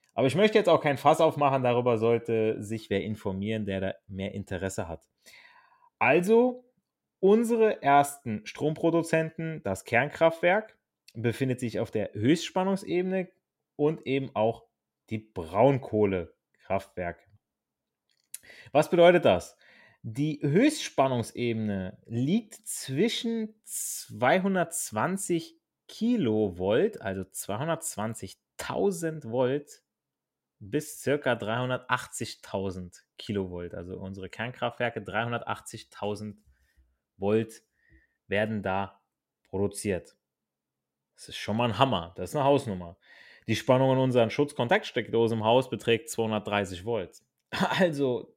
Aber ich möchte jetzt auch keinen Fass aufmachen, darüber sollte sich wer informieren, der da mehr Interesse hat. Also unsere ersten Stromproduzenten, das Kernkraftwerk, befindet sich auf der Höchstspannungsebene und eben auch die Braunkohlekraftwerke. Was bedeutet das? Die Höchstspannungsebene liegt zwischen 220 Kilovolt, also 220.000 Volt bis ca. 380.000 Kilovolt, also unsere Kernkraftwerke, 380.000 Volt werden da produziert. Das ist schon mal ein Hammer, das ist eine Hausnummer. Die Spannung in unseren Schutzkontaktsteckdose im Haus beträgt 230 Volt. Also